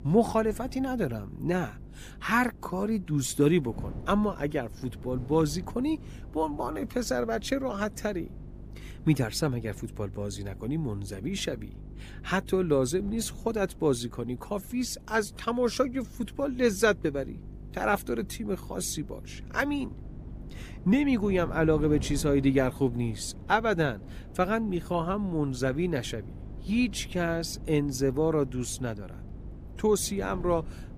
مخالفتی ندارم نه هر کاری دوستداری بکن اما اگر فوتبال بازی کنی به با عنوان پسر بچه راحت تری میترسم اگر فوتبال بازی نکنی منزوی شوی حتی لازم نیست خودت بازی کنی کافیس از تماشای فوتبال لذت ببری طرفدار تیم خاصی باش همین نمیگویم علاقه به چیزهای دیگر خوب نیست ابدا فقط میخواهم منزوی نشوی هیچ کس انزوا را دوست ندارد توصیهام را